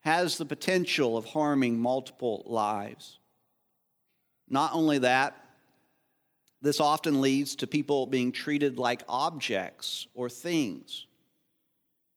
has the potential of harming multiple lives. Not only that, this often leads to people being treated like objects or things,